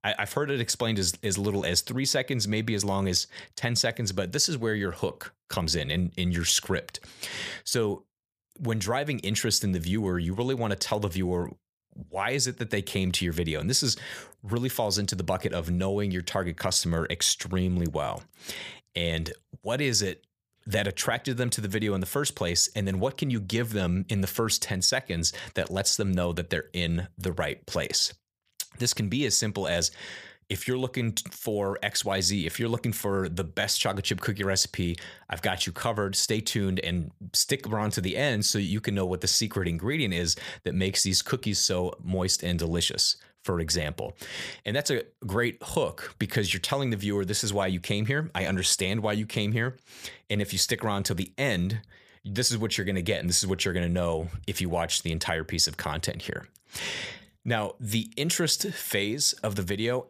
I've heard it explained as, as little as three seconds, maybe as long as 10 seconds, but this is where your hook comes in, in in your script. So when driving interest in the viewer, you really want to tell the viewer why is it that they came to your video? And this is really falls into the bucket of knowing your target customer extremely well. And what is it that attracted them to the video in the first place? And then what can you give them in the first 10 seconds that lets them know that they're in the right place? This can be as simple as if you're looking for XYZ, if you're looking for the best chocolate chip cookie recipe, I've got you covered. Stay tuned and stick around to the end so you can know what the secret ingredient is that makes these cookies so moist and delicious, for example. And that's a great hook because you're telling the viewer, this is why you came here. I understand why you came here. And if you stick around to the end, this is what you're going to get and this is what you're going to know if you watch the entire piece of content here now the interest phase of the video